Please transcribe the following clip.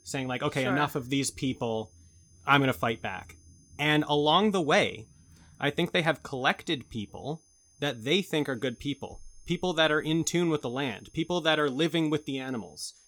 saying, like, okay, sure. enough of these people, I'm going to fight back. And along the way, I think they have collected people that they think are good people people that are in tune with the land people that are living with the animals